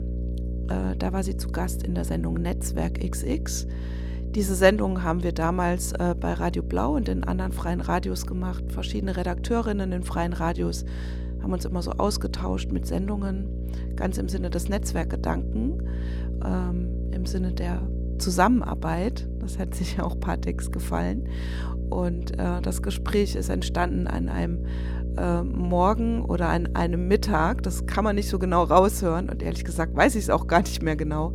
da war sie zu Gast in der Sendung Netzwerk XX. Diese Sendung haben wir damals äh, bei Radio Blau und in anderen freien Radios gemacht. Verschiedene Redakteurinnen in freien Radios haben uns immer so ausgetauscht mit Sendungen, ganz im Sinne des Netzwerkgedanken, ähm, im Sinne der zusammenarbeit das hat sich ja auch patex gefallen und äh, das gespräch ist entstanden an einem äh, morgen oder an einem mittag das kann man nicht so genau raushören und ehrlich gesagt weiß ich es auch gar nicht mehr genau